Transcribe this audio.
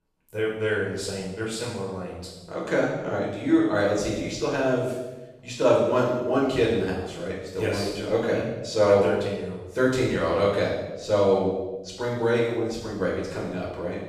they're they're in the same they're similar lanes. Okay. All right. Do you all right, let's see. Do you still have you still have one, one kid in the house, right? Still yes. one each, okay. Mm-hmm. So a 13 year old. 13 year old. Okay. So spring break, when is spring break? It's coming up, right?